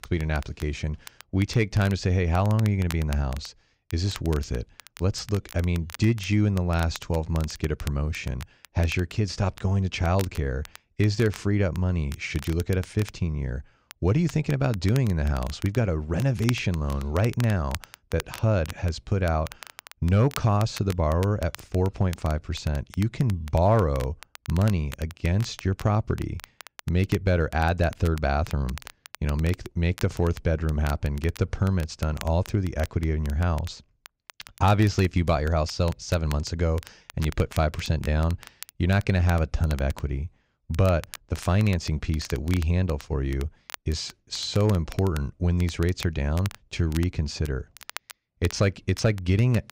an application." We take time to say, "Hey, how long are you going to be in the house? Is this worth it? Let's look. I mean, did you in the last 12 months get a promotion? Has your kid stopped going to childcare? Is there freed up money? Should you look at a 15-year? What are you thinking about doing in the house? We've got a renovation loan right now." That HUD has put out no cost to the borrower at 4.5%. You can borrow money against your property, make it better, add that third bathroom, you know, make make the fourth bedroom happen, get the permits done all through the equity in your house. Obviously, if you bought your house so seven months ago and you put five percent down, you're not going to have a ton of equity. But the financing piece that we handle for you is so important when these rates are down to reconsider. It's like, it's like getting